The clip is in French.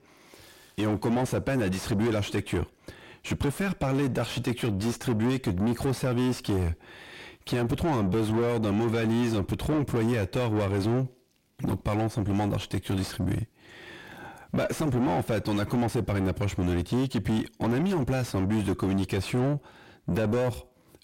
Et on commence à peine à distribuer l'architecture. Je préfère parler d'architecture distribuée que de microservices qui est, qui est un peu trop un buzzword, un mot valise, un peu trop employé à tort ou à raison. Donc parlons simplement d'architecture distribuée. Bah, simplement, en fait, on a commencé par une approche monolithique. Et puis, on a mis en place un bus de communication. D'abord,